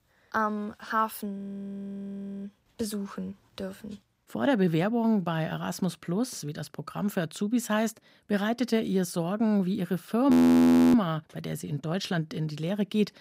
am Hafen besuchen dürfen. Vor der Bewerbung bei Erasmus, Plus, wie das Programm für Azubis heißt, bereitete ihr Sorgen, wie ihre Firma, bei der sie in Deutschland in die Lehre geht,